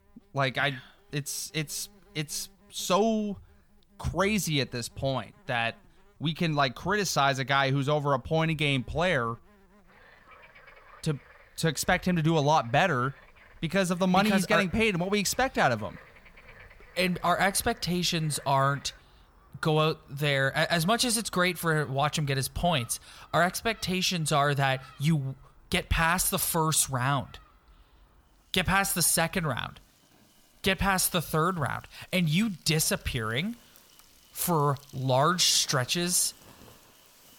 Like, I. It's it's it's so crazy at this point that we can like criticize a guy who's over a point a game player to to expect him to do a lot better because of the money because he's getting our, paid and what we expect out of him and our expectations aren't go out there as much as it's great for watch him get his points our expectations are that you get past the first round get past the second round. Get past the third round and you disappearing for large stretches